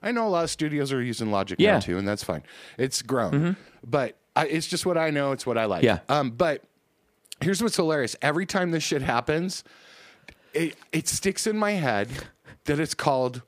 I know a lot of studios are using Logic yeah. now too, and that's fine. It's grown, mm-hmm. but I, it's just what I know. It's what I like. Yeah. Um, but here's what's hilarious: every time this shit happens, it it sticks in my head that it's called.